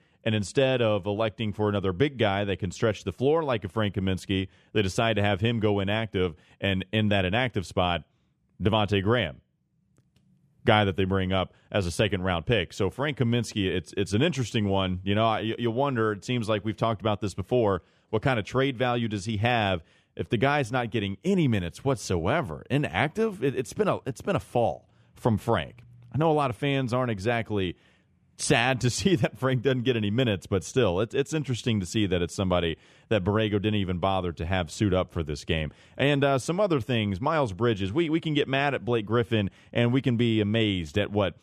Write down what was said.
And instead of electing for another big guy that can stretch the floor like a Frank Kaminsky, they decide to have him go inactive and in that inactive spot. Devonte Graham, guy that they bring up as a second round pick. So Frank Kaminsky, it's it's an interesting one. You know, you, you wonder. It seems like we've talked about this before. What kind of trade value does he have? If the guy's not getting any minutes whatsoever, inactive. It, it's been a it's been a fall from Frank. I know a lot of fans aren't exactly. Sad to see that frank doesn 't get any minutes, but still it 's interesting to see that it 's somebody that Borrego didn 't even bother to have suit up for this game and uh, some other things miles bridges we we can get mad at Blake Griffin, and we can be amazed at what